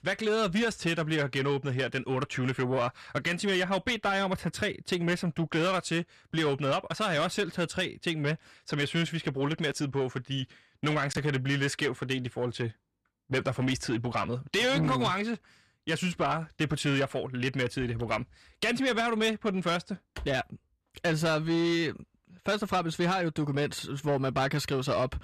hvad glæder vi os til, der bliver genåbnet her den 28. februar? Og jeg har jo bedt dig om at tage tre ting med, som du glæder dig til, bliver åbnet op. Og så har jeg også selv taget tre ting med, som jeg synes, vi skal bruge lidt mere tid på, fordi nogle gange så kan det blive lidt skævt fordelt i forhold til, hvem der får mest tid i programmet. Det er jo ikke en mm. konkurrence. Jeg synes bare, det er på tide, jeg får lidt mere tid i det her program. mere. hvad har du med på den første? Ja, altså vi... Først og fremmest, vi har jo et dokument, hvor man bare kan skrive sig op,